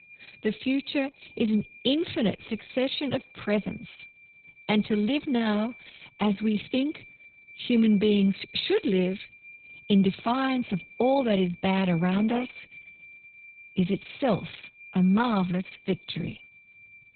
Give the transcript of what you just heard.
The future is an infinite succession of presents. And to live now as we think human beings should live, in defiance of all that is bad around us, is itself a marvelous victory.